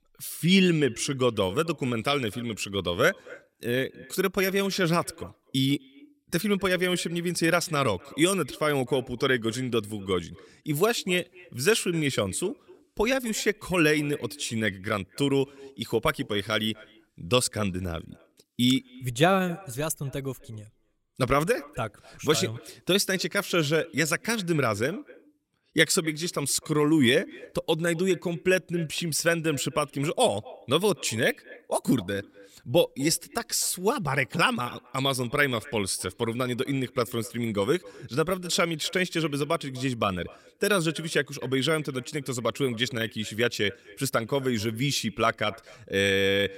filmy przygodowe, dokumentalne filmy przygodowe, które pojawiają się rzadko. I te filmy pojawiają się mniej więcej raz na rok, i one trwają około półtorej godziny do dwóch godzin. I właśnie w zeszłym miesiącu. Pojawił się kolejny odcinek Grand Tour'u i chłopaki pojechali do Skandynawii. I widziałem zwiastun tego w kinie. Naprawdę? Tak. Puszczają. Właśnie to jest najciekawsze, że ja za każdym razem, jak sobie gdzieś tam scroluję, to odnajduję kompletnym psim swędem przypadkiem, że o, nowy odcinek, o kurde. Bo jest tak słaba reklama Amazon Prime'a w Polsce w porównaniu do innych platform streamingowych, że naprawdę trzeba mieć szczęście, żeby zobaczyć gdzieś baner. Teraz rzeczywiście, jak już obejrzałem ten odcinek, to zobaczyłem gdzieś na jakiejś świacie przystankowej, że wisi plakat ee,